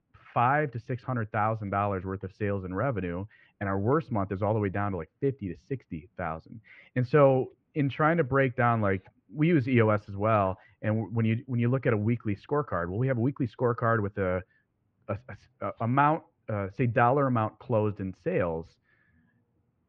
five to six hundred thousand dollars worth of sales and revenue, and our worst month is all the way down to like fifty to sixty thousand. And so, in trying to break down, like we use EOS as well, and when you when you look at a weekly scorecard, well, we have a weekly scorecard with a, a, a, a amount. Uh, say dollar amount closed in sales